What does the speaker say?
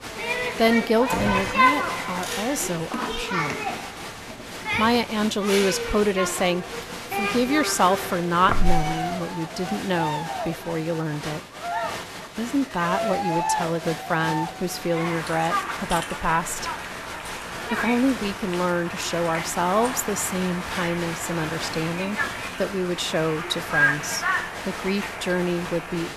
then guilt and regret are also optional. Maya Angelou is quoted as saying, Forgive yourself for not knowing what you didn't know before you learned it. Isn't that what you would tell a good friend who's feeling regret about the past? If only we can learn to show ourselves the same kindness and understanding that we would show to friends, the grief journey would be